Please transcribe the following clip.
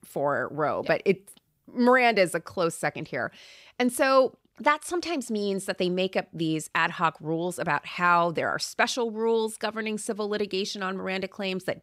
for Roe, but it Miranda is a close second here. And so that sometimes means that they make up these ad hoc rules about how there are special rules governing civil litigation on miranda claims that